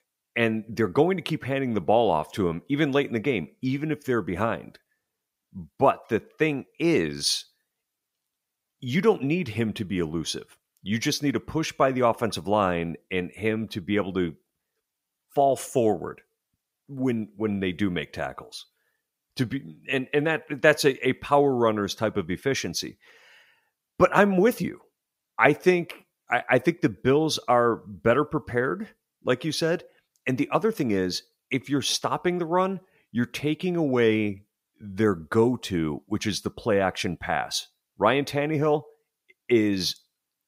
And they're going to keep handing the ball off to him even late in the game, even if they're behind. But the thing is, you don't need him to be elusive. You just need to push by the offensive line and him to be able to fall forward when when they do make tackles. To be and, and that that's a, a power runner's type of efficiency. But I'm with you. I think I, I think the Bills are better prepared, like you said. And the other thing is, if you're stopping the run, you're taking away their go-to, which is the play-action pass. Ryan Tannehill is